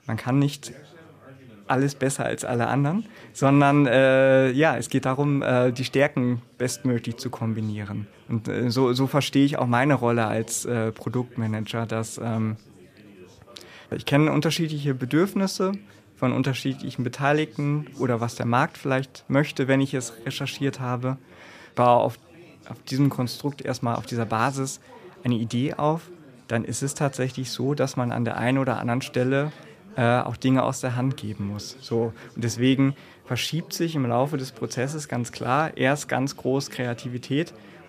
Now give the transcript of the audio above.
Man kann nicht alles besser als alle anderen, sondern äh, ja, es geht darum, äh, die Stärken bestmöglich zu kombinieren. Und äh, so, so verstehe ich auch meine Rolle als äh, Produktmanager, dass ähm, ich kenne unterschiedliche Bedürfnisse von unterschiedlichen Beteiligten oder was der Markt vielleicht möchte, wenn ich es recherchiert habe. Ich baue auf, auf diesem Konstrukt erstmal auf dieser Basis eine Idee auf. Dann ist es tatsächlich so, dass man an der einen oder anderen Stelle auch Dinge aus der Hand geben muss. So. Und deswegen verschiebt sich im Laufe des Prozesses ganz klar erst ganz groß Kreativität